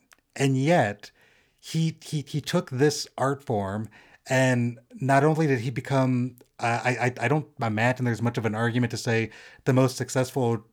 and yet he he he took this art form. And not only did he become—I—I—I uh, do not imagine there's much of an argument to say the most successful